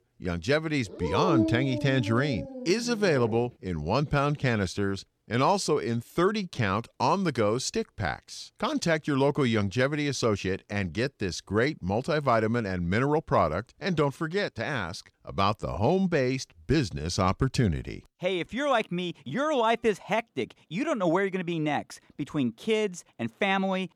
longevity's beyond tangy tangerine is available in one-pound canisters. And also in 30 count on the go stick packs. Contact your local longevity associate and get this great multivitamin and mineral product. And don't forget to ask about the home based business opportunity. Hey, if you're like me, your life is hectic. You don't know where you're going to be next. Between kids and family